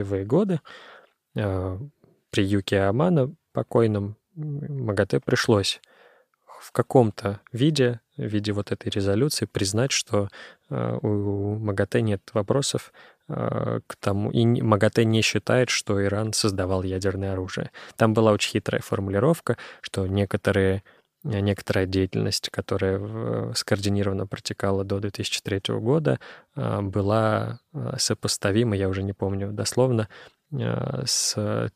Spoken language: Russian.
годы, э, при Юке Амана покойном МАГАТЭ пришлось в каком-то виде, в виде вот этой резолюции, признать, что э, у, у МАГАТЭ нет вопросов к тому, и МАГАТЭ не считает, что Иран создавал ядерное оружие. Там была очень хитрая формулировка, что некоторые, некоторая деятельность, которая в, скоординированно протекала до 2003 года, была сопоставима, я уже не помню дословно, с